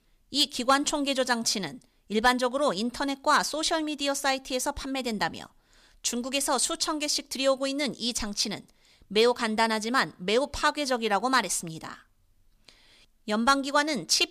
이 기관총 개조 장치는 일반적으로 인터넷과 소셜 미디어 사이트에서 판매된다며 중국에서 수천 개씩 들여오고 있는 이 장치는 매우 간단하지만 매우 파괴적이라고 말했습니다. 연방기관은 칩